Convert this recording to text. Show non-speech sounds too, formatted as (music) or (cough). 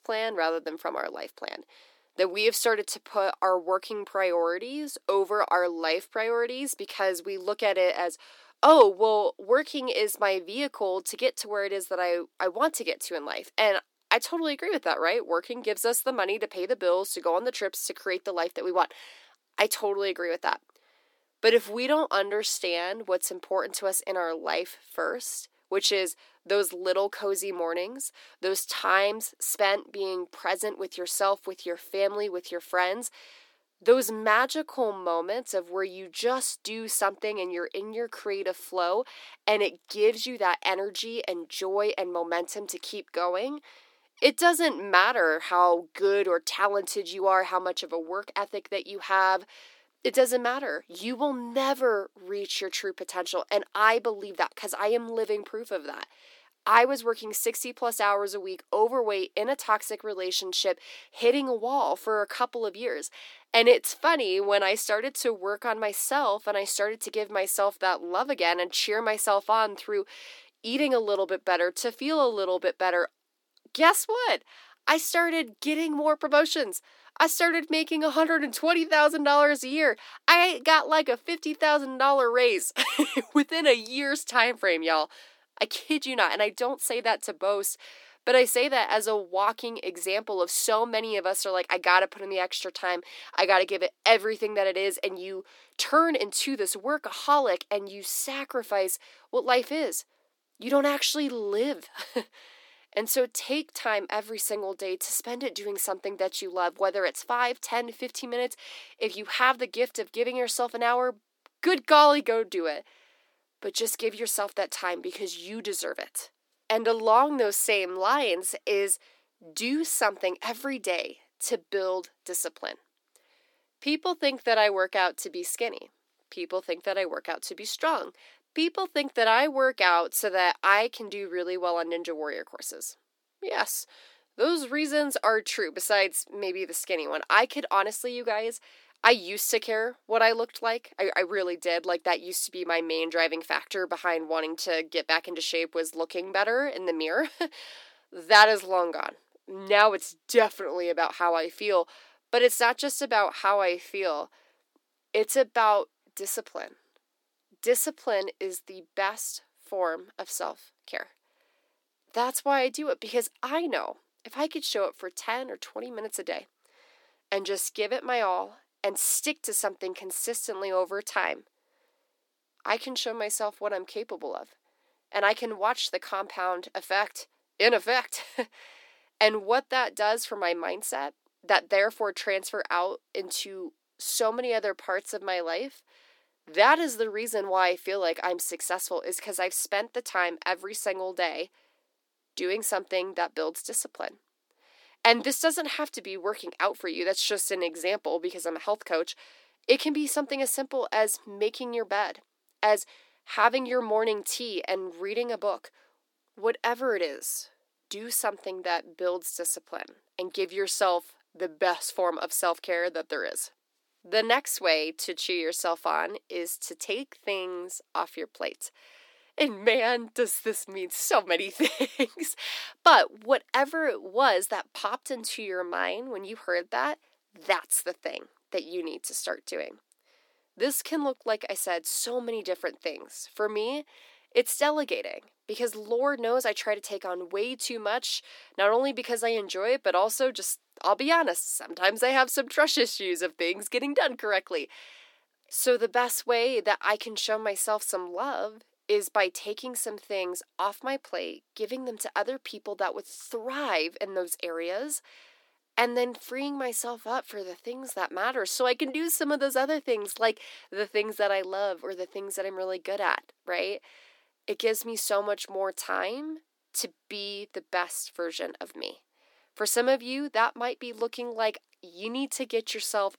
plan rather than from our life plan. That we have started to put our working priorities over our life priorities because we look at it as, oh, well, working is my vehicle to get to where it is that I, I want to get to in life. And I totally agree with that, right? Working gives us the money to pay the bills, to go on the trips, to create the life that we want. I totally agree with that. But if we don't understand what's important to us in our life first, which is those little cozy mornings, those times spent being present with yourself, with your family, with your friends, those magical moments of where you just do something and you're in your creative flow and it gives you that energy and joy and momentum to keep going, it doesn't matter how good or talented you are, how much of a work ethic that you have. It doesn't matter. You will never reach your true potential. And I believe that because I am living proof of that. I was working 60 plus hours a week, overweight, in a toxic relationship, hitting a wall for a couple of years. And it's funny when I started to work on myself and I started to give myself that love again and cheer myself on through eating a little bit better to feel a little bit better. Guess what? I started getting more promotions. I started making $120,000 a year. I got like a $50,000 raise (laughs) within a year's time frame, y'all. I kid you not. And I don't say that to boast, but I say that as a walking example of so many of us are like I got to put in the extra time. I got to give it everything that it is and you turn into this workaholic and you sacrifice what life is. You don't actually live. (laughs) And so take time every single day to spend it doing something that you love, whether it's 5, 10, 15 minutes. If you have the gift of giving yourself an hour, good golly, go do it. But just give yourself that time because you deserve it. And along those same lines is do something every day to build discipline. People think that I work out to be skinny, people think that I work out to be strong. People think that I work out so that I can do really well on Ninja Warrior courses. Yes, those reasons are true, besides maybe the skinny one. I could honestly, you guys, I used to care what I looked like. I, I really did. Like that used to be my main driving factor behind wanting to get back into shape, was looking better in the mirror. (laughs) that is long gone. Now it's definitely about how I feel, but it's not just about how I feel, it's about discipline. Discipline is the best form of self care. That's why I do it because I know if I could show it for 10 or 20 minutes a day and just give it my all and stick to something consistently over time, I can show myself what I'm capable of. And I can watch the compound effect in effect. (laughs) and what that does for my mindset, that therefore transfer out into so many other parts of my life. That is the reason why I feel like I'm successful, is because I've spent the time every single day doing something that builds discipline. And this doesn't have to be working out for you. That's just an example because I'm a health coach. It can be something as simple as making your bed, as having your morning tea, and reading a book. Whatever it is, do something that builds discipline and give yourself the best form of self care that there is. The next way to cheer yourself on is to take things off your plate. And man, does this mean so many things. (laughs) but whatever it was that popped into your mind when you heard that, that's the thing that you need to start doing. This can look like I said, so many different things. For me, it's delegating because lord knows i try to take on way too much not only because i enjoy it but also just i'll be honest sometimes i have some trust issues of things getting done correctly so the best way that i can show myself some love is by taking some things off my plate giving them to other people that would thrive in those areas and then freeing myself up for the things that matter so i can do some of those other things like the things that i love or the things that i'm really good at right it gives me so much more time to be the best version of me. For some of you that might be looking like you need to get yourself